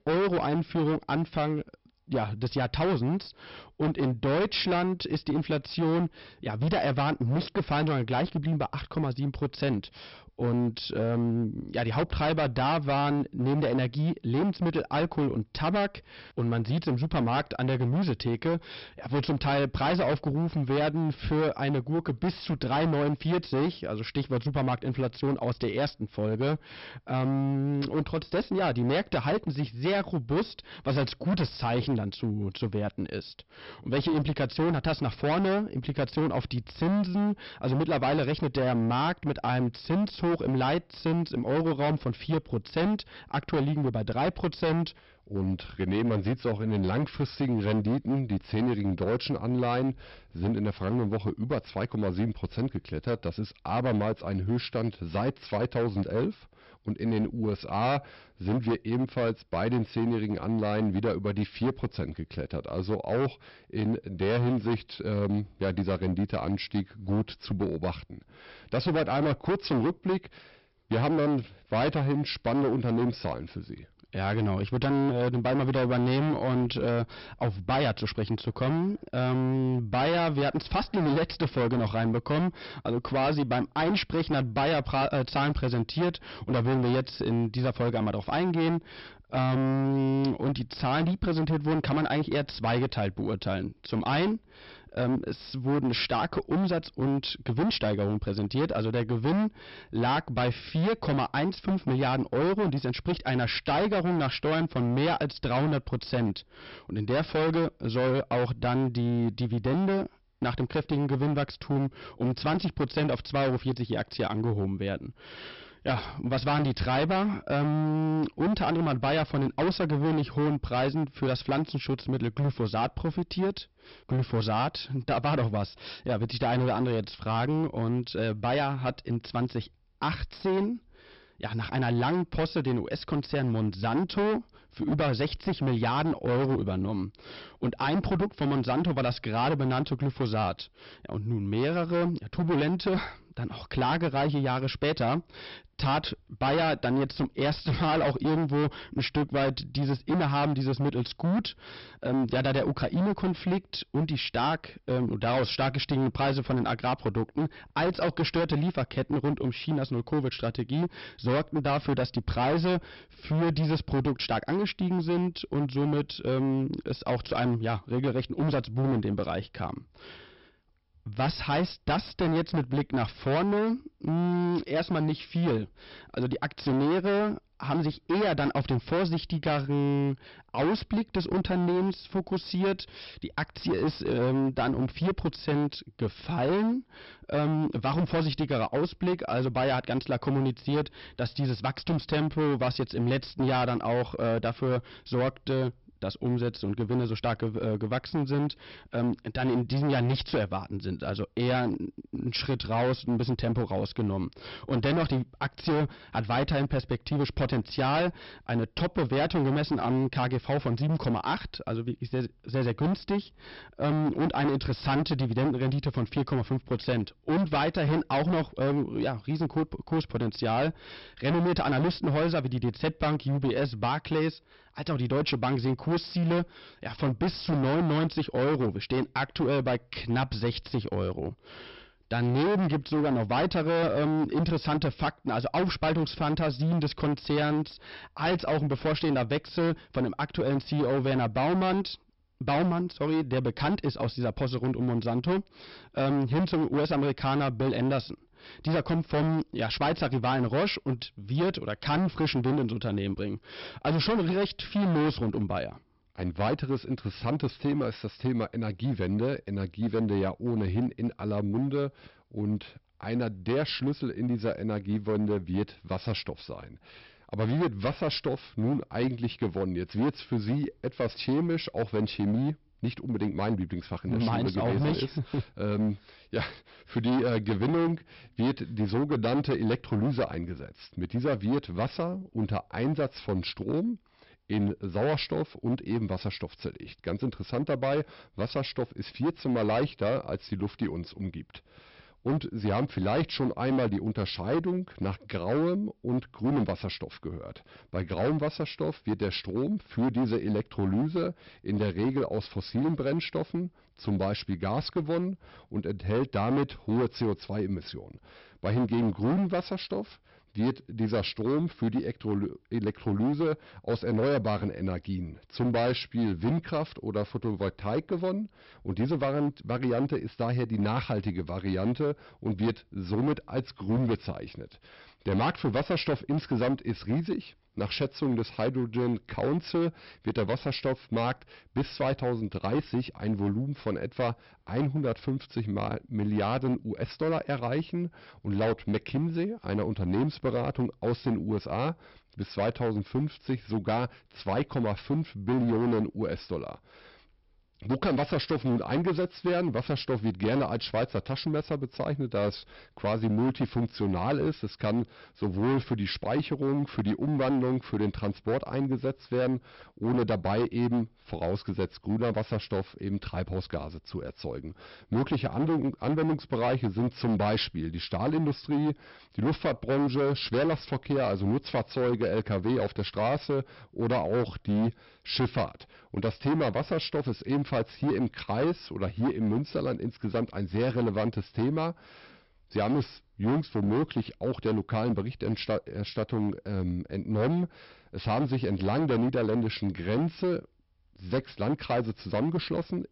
Euro-Einführung Anfang ja, des Jahrtausends. Und in Deutschland ist die Inflation ja wieder erwart, nicht gefallen, sondern gleich geblieben bei 8,7 Prozent. Und ähm, ja, die Haupttreiber da waren neben der Energie, Lebensmittel, Alkohol und Tabak. Und man sieht es im Supermarkt an der Gemüsetheke, ja, wo zum Teil Preise aufgerufen werden für eine Gurke bis zu 3,49, also Stichwort Supermarktinflation aus der ersten Folge. Ähm, und trotz dessen, ja, die Märkte halten sich sehr robust, was als gutes Zeichen dann zu, zu werten ist. Und Welche Implikationen hat das nach vorne? Implikationen auf die Zinsen? Also mittlerweile rechnet der Markt mit einem Zinshoch im Leitzins im Euroraum von 4%. Aktuell liegen wir bei 3%. Und René, man sieht es auch in den langfristigen Renditen. Die zehnjährigen deutschen Anleihen sind in der vergangenen Woche über 2,7% geklettert. Das ist abermals ein Höchststand seit 2011. Und in den USA sind wir ebenfalls bei den zehnjährigen Anleihen wieder über die Prozent geklettert. Also auch in der Hinsicht ähm, ja, dieser Renditeanstieg gut zu beobachten. Das soweit einmal kurz zum Rückblick. Wir haben dann weiterhin spannende Unternehmenszahlen für Sie. Ja, genau. Ich würde dann äh, den Ball mal wieder übernehmen und äh, auf Bayer zu sprechen zu kommen. Ähm, Bayer, wir hatten es fast in die letzte Folge noch reinbekommen. Also quasi beim Einsprechen hat Bayer pra- äh, Zahlen präsentiert. Und da würden wir jetzt in dieser Folge einmal drauf eingehen. Ähm, und die Zahlen, die präsentiert wurden, kann man eigentlich eher zweigeteilt beurteilen. Zum einen, es wurden starke Umsatz- und Gewinnsteigerungen präsentiert. Also der Gewinn lag bei 4,15 Milliarden Euro und dies entspricht einer Steigerung nach Steuern von mehr als 300 Prozent. Und in der Folge soll auch dann die Dividende nach dem kräftigen Gewinnwachstum um 20 Prozent auf 2,40 Euro die Aktie angehoben werden. Ja, was waren die Treiber? Ähm, unter anderem hat Bayer von den außergewöhnlich hohen Preisen für das Pflanzenschutzmittel Glyphosat profitiert. Glyphosat, da war doch was. Ja, wird sich der ein oder andere jetzt fragen. Und äh, Bayer hat in 2018 ja, nach einer langen Posse den US-Konzern Monsanto für über 60 Milliarden Euro übernommen. Und ein Produkt von Monsanto war das gerade benannte Glyphosat. Ja, und nun mehrere, ja, turbulente... Dann auch klagereiche Jahre später tat Bayer dann jetzt zum ersten Mal auch irgendwo ein Stück weit dieses Innehaben dieses Mittels gut. Ähm, ja, da der Ukraine-Konflikt und die stark, ähm, daraus stark gestiegenen Preise von den Agrarprodukten als auch gestörte Lieferketten rund um Chinas Null-Covid-Strategie sorgten dafür, dass die Preise für dieses Produkt stark angestiegen sind und somit ähm, es auch zu einem, ja, regelrechten Umsatzboom in dem Bereich kam. Was heißt das denn jetzt mit Blick nach vorne? Erstmal nicht viel. Also die Aktionäre haben sich eher dann auf den vorsichtigeren Ausblick des Unternehmens fokussiert. Die Aktie ist ähm, dann um 4% gefallen. Ähm, warum vorsichtigerer Ausblick? Also Bayer hat ganz klar kommuniziert, dass dieses Wachstumstempo, was jetzt im letzten Jahr dann auch äh, dafür sorgte, dass Umsätze und Gewinne so stark gewachsen sind, dann in diesem Jahr nicht zu erwarten sind. Also eher einen Schritt raus, ein bisschen Tempo rausgenommen. Und dennoch, die Aktie hat weiterhin perspektivisch Potenzial. Eine toppe Wertung gemessen am KGV von 7,8. Also wirklich sehr, sehr, sehr günstig. Und eine interessante Dividendenrendite von 4,5%. Prozent Und weiterhin auch noch ja, Riesenkurspotenzial. Renommierte Analystenhäuser wie die DZ Bank, UBS, Barclays als auch die Deutsche Bank sehen Kursziele ja, von bis zu 99 Euro. Wir stehen aktuell bei knapp 60 Euro. Daneben gibt es sogar noch weitere ähm, interessante Fakten, also Aufspaltungsfantasien des Konzerns, als auch ein bevorstehender Wechsel von dem aktuellen CEO Werner Baumann, Baumann sorry, der bekannt ist aus dieser Posse rund um Monsanto, ähm, hin zum US-amerikaner Bill Anderson. Dieser kommt vom ja, Schweizer Rivalen Roche und wird oder kann frischen Wind ins Unternehmen bringen. Also schon recht viel los rund um Bayer. Ein weiteres interessantes Thema ist das Thema Energiewende. Energiewende ja ohnehin in aller Munde. Und einer der Schlüssel in dieser Energiewende wird Wasserstoff sein. Aber wie wird Wasserstoff nun eigentlich gewonnen? Jetzt wird es für sie etwas chemisch, auch wenn Chemie nicht unbedingt mein Lieblingsfach in der Meinst Schule auch gewesen nicht. ist. Ähm, ja, für die äh, Gewinnung wird die sogenannte Elektrolyse eingesetzt. Mit dieser wird Wasser unter Einsatz von Strom in Sauerstoff und eben Wasserstoff zerlegt. Ganz interessant dabei: Wasserstoff ist vier Zimmer leichter als die Luft, die uns umgibt. Und Sie haben vielleicht schon einmal die Unterscheidung nach grauem und grünem Wasserstoff gehört. Bei grauem Wasserstoff wird der Strom für diese Elektrolyse in der Regel aus fossilen Brennstoffen, zum Beispiel Gas, gewonnen und enthält damit hohe CO2-Emissionen. Bei hingegen grünem Wasserstoff wird dieser Strom für die Elektrolyse aus erneuerbaren Energien, zum Beispiel Windkraft oder Photovoltaik gewonnen. Und diese Variante ist daher die nachhaltige Variante und wird somit als grün bezeichnet. Der Markt für Wasserstoff insgesamt ist riesig. Nach Schätzung des Hydrogen Council wird der Wasserstoffmarkt bis 2030 ein Volumen von etwa 150 Milliarden US-Dollar erreichen und laut McKinsey, einer Unternehmensberatung aus den USA, bis 2050 sogar 2,5 Billionen US-Dollar. Wo kann Wasserstoff nun eingesetzt werden? Wasserstoff wird gerne als Schweizer Taschenmesser bezeichnet, da es quasi multifunktional ist. Es kann sowohl für die Speicherung, für die Umwandlung, für den Transport eingesetzt werden, ohne dabei eben vorausgesetzt grüner Wasserstoff eben Treibhausgase zu erzeugen. Mögliche Anwendungsbereiche sind zum Beispiel die Stahlindustrie, die Luftfahrtbranche, Schwerlastverkehr, also Nutzfahrzeuge, Lkw auf der Straße oder auch die Schifffahrt. Und das Thema Wasserstoff ist eben für hier im Kreis oder hier im Münsterland insgesamt ein sehr relevantes Thema. Sie haben es jüngst womöglich auch der lokalen Berichterstattung ähm, entnommen. Es haben sich entlang der niederländischen Grenze sechs Landkreise zusammengeschlossen,